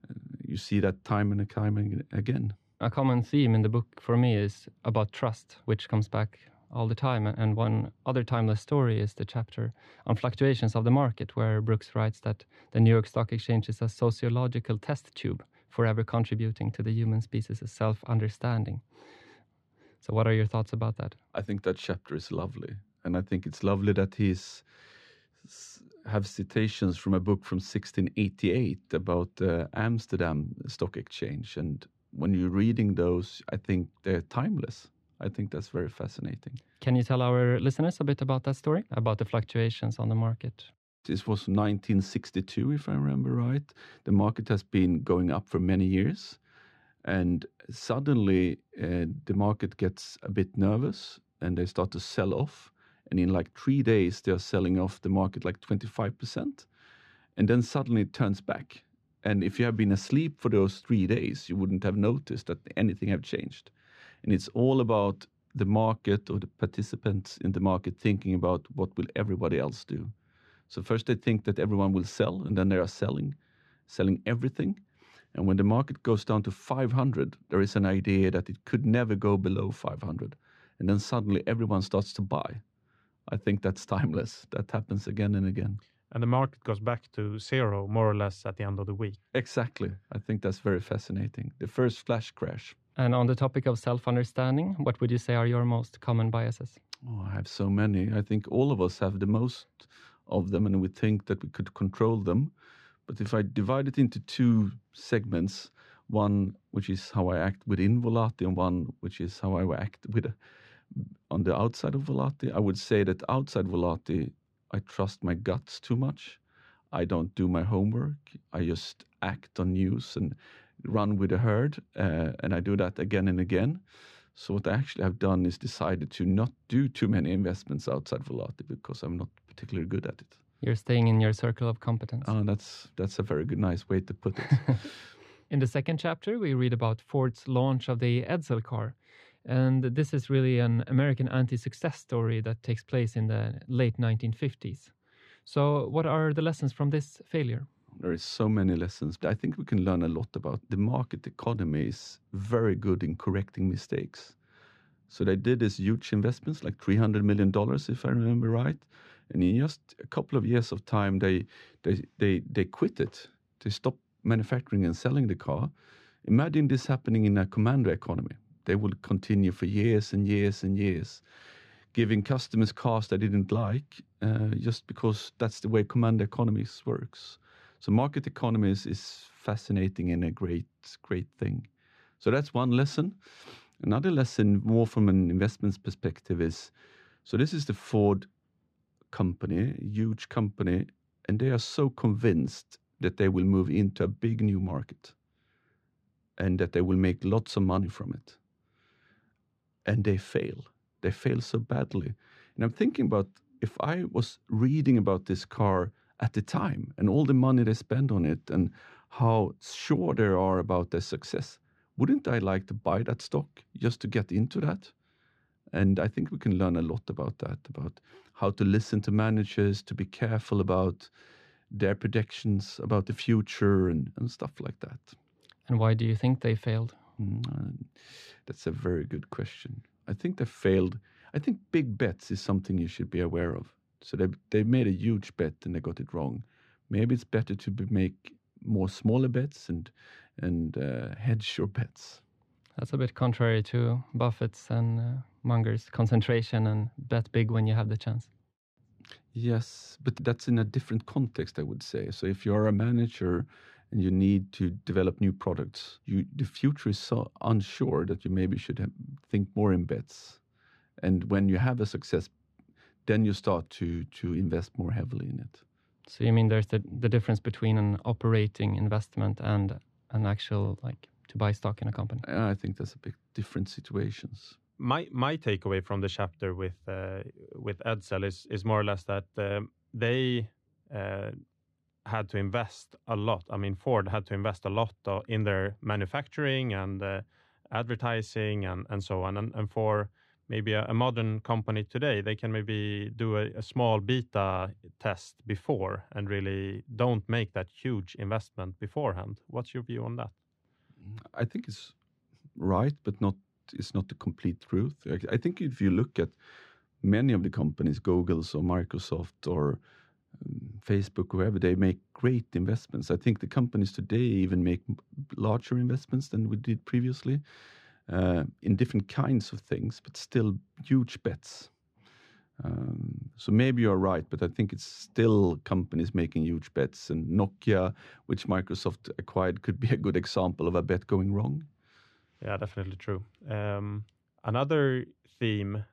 you see that time and time again. A common theme in the book for me is about trust which comes back all the time and one other timeless story is the chapter on fluctuations of the market where Brooks writes that the New York Stock Exchange is a sociological test tube forever contributing to the human species' self-understanding. So what are your thoughts about that? I think that chapter is lovely and I think it's lovely that he has citations from a book from 1688 about the Amsterdam Stock Exchange and when you're reading those, I think they're timeless. I think that's very fascinating. Can you tell our listeners a bit about that story, about the fluctuations on the market? This was 1962, if I remember right. The market has been going up for many years. And suddenly, uh, the market gets a bit nervous and they start to sell off. And in like three days, they are selling off the market like 25%. And then suddenly, it turns back and if you have been asleep for those 3 days you wouldn't have noticed that anything have changed and it's all about the market or the participants in the market thinking about what will everybody else do so first they think that everyone will sell and then they are selling selling everything and when the market goes down to 500 there is an idea that it could never go below 500 and then suddenly everyone starts to buy i think that's timeless that happens again and again and the market goes back to zero more or less at the end of the week exactly i think that's very fascinating the first flash crash and on the topic of self understanding what would you say are your most common biases Oh, i have so many i think all of us have the most of them and we think that we could control them but if i divide it into two segments one which is how i act within volati and one which is how i act with on the outside of volati i would say that outside volati I trust my guts too much. I don't do my homework. I just act on news and run with the herd. Uh, and I do that again and again. So what I actually have done is decided to not do too many investments outside Volati because I'm not particularly good at it. You're staying in your circle of competence. Oh, That's, that's a very good, nice way to put it. in the second chapter we read about ford's launch of the edsel car and this is really an american anti-success story that takes place in the late 1950s so what are the lessons from this failure there is so many lessons but i think we can learn a lot about the market economy is very good in correcting mistakes so they did these huge investments like $300 million if i remember right and in just a couple of years of time they they they they quit it they stopped Manufacturing and selling the car. Imagine this happening in a commando economy. They will continue for years and years and years, giving customers cars they didn't like, uh, just because that's the way command economies works. So market economies is fascinating and a great, great thing. So that's one lesson. Another lesson, more from an investments perspective, is so this is the Ford company, a huge company, and they are so convinced. That they will move into a big new market and that they will make lots of money from it. And they fail. They fail so badly. And I'm thinking about if I was reading about this car at the time and all the money they spend on it and how sure they are about their success, wouldn't I like to buy that stock just to get into that? And I think we can learn a lot about that about how to listen to managers, to be careful about. Their predictions about the future and, and stuff like that. And why do you think they failed? Mm-hmm. That's a very good question. I think they failed. I think big bets is something you should be aware of. So they they made a huge bet and they got it wrong. Maybe it's better to be make more smaller bets and, and uh, hedge your bets. That's a bit contrary to Buffett's and uh, Munger's concentration and bet big when you have the chance. Yes, but that's in a different context. I would say so. If you are a manager and you need to develop new products, you, the future is so unsure that you maybe should have, think more in bits. And when you have a success, then you start to to invest more heavily in it. So you mean there's the, the difference between an operating investment and an actual like to buy stock in a company? I think there's a big different situations. My, my takeaway from the chapter with, uh, with Edsel is, is more or less that uh, they uh, had to invest a lot. I mean, Ford had to invest a lot in their manufacturing and uh, advertising and, and so on. And, and for maybe a, a modern company today, they can maybe do a, a small beta test before and really don't make that huge investment beforehand. What's your view on that? I think it's right, but not. It's not the complete truth. I think if you look at many of the companies, Google or Microsoft or um, Facebook, whoever, they make great investments. I think the companies today even make larger investments than we did previously uh, in different kinds of things, but still huge bets. Um, so maybe you're right, but I think it's still companies making huge bets. And Nokia, which Microsoft acquired, could be a good example of a bet going wrong. Yeah, definitely true. Um, another theme